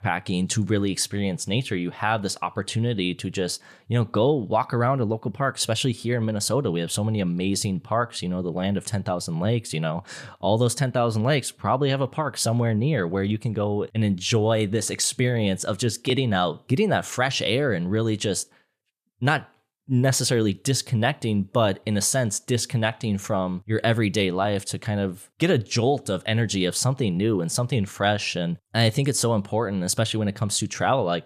to really experience nature. You have this opportunity to just, you know, go walk around a local park, especially here in Minnesota. We have so many amazing parks, you know, the land of 10,000 lakes, you know, all those 10,000 lakes probably have a park somewhere near where you can go and enjoy this experience of just getting out, getting that fresh air and really just not. Necessarily disconnecting, but in a sense, disconnecting from your everyday life to kind of get a jolt of energy of something new and something fresh. And I think it's so important, especially when it comes to travel.